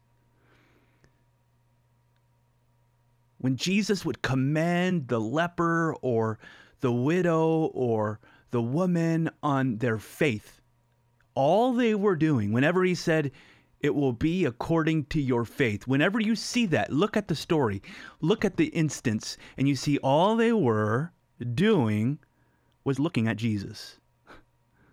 When Jesus would commend the leper or the widow or the woman on their faith, all they were doing, whenever he said, it will be according to your faith, whenever you see that, look at the story, look at the instance, and you see all they were doing was looking at Jesus.